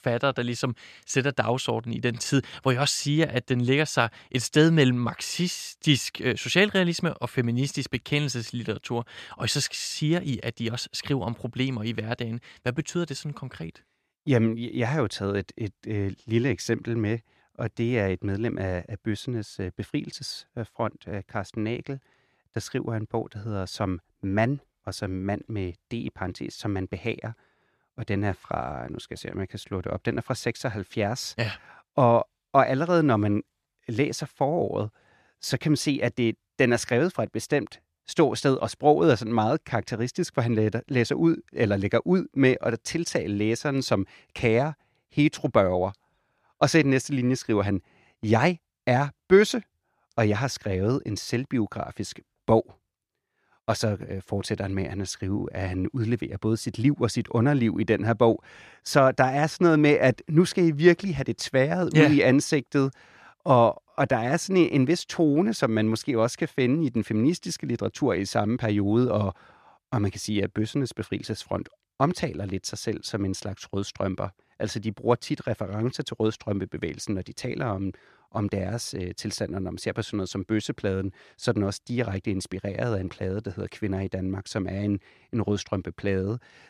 der ligesom sætter dagsordenen i den tid, hvor jeg også siger, at den ligger sig et sted mellem marxistisk socialrealisme og feministisk bekendelseslitteratur. Og så siger I, at de også skriver om problemer i hverdagen. Hvad betyder det sådan konkret? Jamen, jeg har jo taget et, et, et, et, et lille eksempel med og det er et medlem af af Befrielsesfront Karsten Nagel, der skriver en bog der hedder som mand og som mand med d i parentes som man behager og den er fra nu skal jeg se om jeg kan slå det op den er fra 76 ja. og og allerede når man læser foråret så kan man se at det den er skrevet fra et bestemt stort sted, og sproget er sådan meget karakteristisk for han læser ud eller lægger ud med at tiltale læseren som kære heterobørger og så i den næste linje skriver han, jeg er bøsse, og jeg har skrevet en selvbiografisk bog. Og så fortsætter han med at skrive, at han udleverer både sit liv og sit underliv i den her bog. Så der er sådan noget med, at nu skal I virkelig have det tværet ja. ud i ansigtet. Og, og der er sådan en, en, vis tone, som man måske også kan finde i den feministiske litteratur i samme periode. Og, og man kan sige, at Bøssenes Befrielsesfront omtaler lidt sig selv som en slags rødstrømper. Altså, de bruger tit referencer til rødstrømpebevægelsen, når de taler om, om deres øh, tilstander tilstand, og når man ser på sådan noget som bøssepladen, så er den også direkte inspireret af en plade, der hedder Kvinder i Danmark, som er en, en rødstrømpeplade.